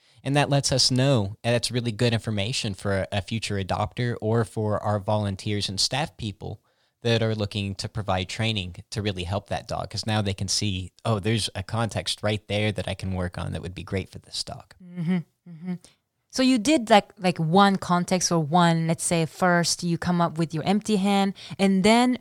And that lets us know, and that's really good information for a future adopter or for our volunteers and staff people that are looking to provide training to really help that dog because now they can see oh there's a context right there that i can work on that would be great for this dog mm-hmm, mm-hmm. so you did like, like one context or one let's say first you come up with your empty hand and then